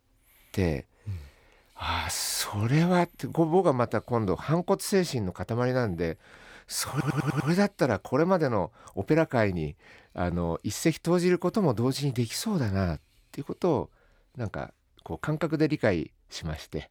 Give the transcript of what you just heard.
て、うん、あそれはって僕はまた今度反骨精神の塊なんでそれだったらこれまでのオペラ界にあの一石投じることも同時にできそうだなっていうことをなんかこう感覚で理解ししまして